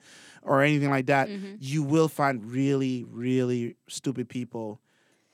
or anything like that, mm-hmm. you will find really, really stupid people